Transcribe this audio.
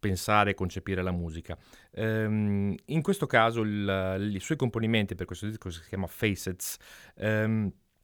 pensare e concepire la musica. Ehm, in questo caso, il, il, i suoi componimenti per questo disco, che si chiama Faces, ehm,